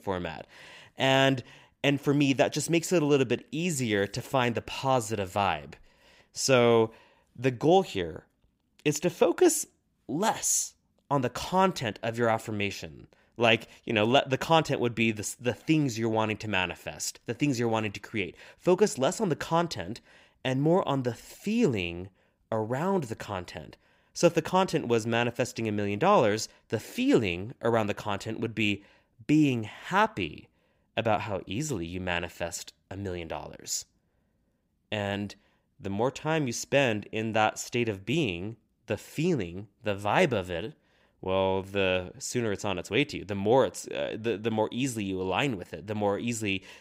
format, and and for me that just makes it a little bit easier to find the positive vibe. So the goal here is to focus less on the content of your affirmation. Like, you know, let the content would be the, the things you're wanting to manifest, the things you're wanting to create. Focus less on the content and more on the feeling around the content. So, if the content was manifesting a million dollars, the feeling around the content would be being happy about how easily you manifest a million dollars. And the more time you spend in that state of being, the feeling, the vibe of it, well the sooner it's on its way to you the more it's uh, the, the more easily you align with it the more easily